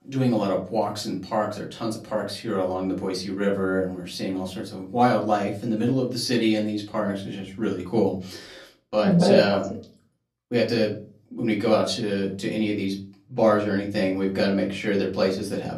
uh, doing a lot of walks in parks. There are tons of parks here along the Boise River, and we're seeing all sorts of wildlife in the middle of the city in these parks, which is really cool. But uh, we have to, when we go out to, to any of these. Bars or anything we've got to make sure they're places that have